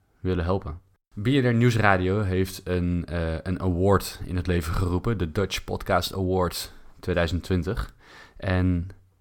willen helpen? BNR Nieuwsradio heeft een, uh, een award in het leven geroepen. De Dutch Podcast Award 2020. En